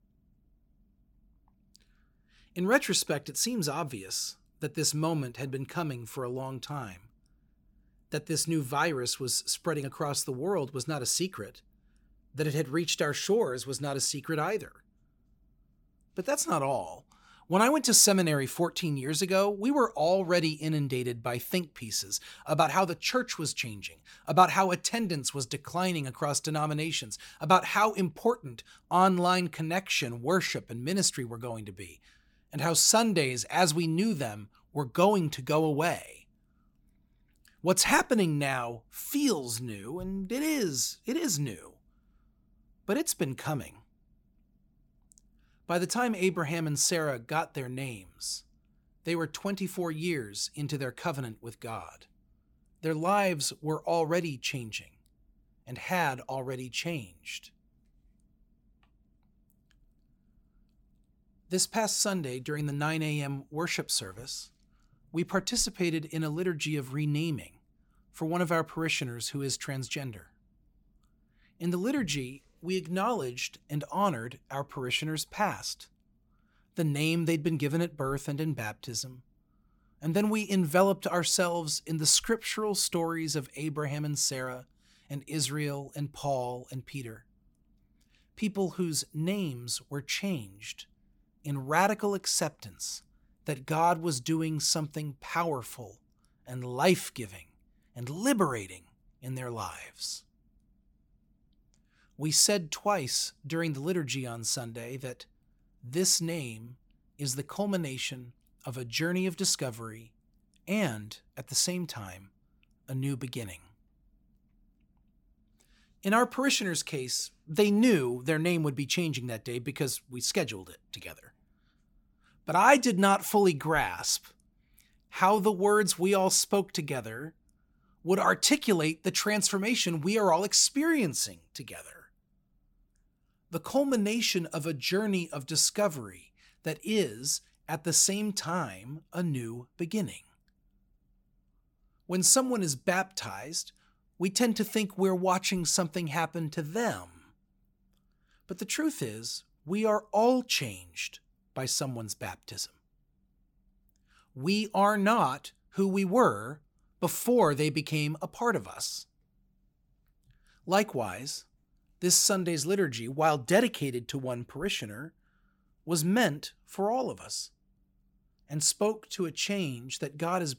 In retrospect, it seems obvious that this moment had been coming for a long time. That this new virus was spreading across the world was not a secret. That it had reached our shores was not a secret either. But that's not all. When I went to seminary 14 years ago, we were already inundated by think pieces about how the church was changing, about how attendance was declining across denominations, about how important online connection, worship, and ministry were going to be. And how Sundays, as we knew them, were going to go away. What's happening now feels new, and it is, it is new, but it's been coming. By the time Abraham and Sarah got their names, they were 24 years into their covenant with God. Their lives were already changing, and had already changed. This past Sunday, during the 9 a.m. worship service, we participated in a liturgy of renaming for one of our parishioners who is transgender. In the liturgy, we acknowledged and honored our parishioners' past, the name they'd been given at birth and in baptism, and then we enveloped ourselves in the scriptural stories of Abraham and Sarah, and Israel and Paul and Peter, people whose names were changed. In radical acceptance that God was doing something powerful and life giving and liberating in their lives. We said twice during the liturgy on Sunday that this name is the culmination of a journey of discovery and, at the same time, a new beginning. In our parishioners' case, they knew their name would be changing that day because we scheduled it together. But I did not fully grasp how the words we all spoke together would articulate the transformation we are all experiencing together. The culmination of a journey of discovery that is, at the same time, a new beginning. When someone is baptized, we tend to think we're watching something happen to them. But the truth is, we are all changed. By someone's baptism. We are not who we were before they became a part of us. Likewise, this Sunday's liturgy, while dedicated to one parishioner, was meant for all of us and spoke to a change that God is